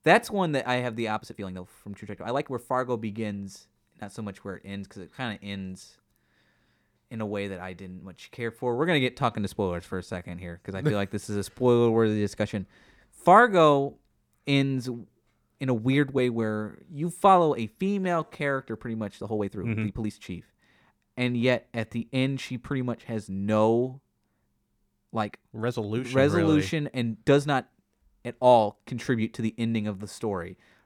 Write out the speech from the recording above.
that's one that I have the opposite feeling though. From True Detective, I like where Fargo begins, not so much where it ends, because it kind of ends in a way that I didn't much care for. We're gonna get talking to spoilers for a second here, because I feel like this is a spoiler worthy discussion. Fargo ends in a weird way where you follow a female character pretty much the whole way through, mm-hmm. the police chief, and yet at the end she pretty much has no like resolution, resolution, really. and does not at all contribute to the ending of the story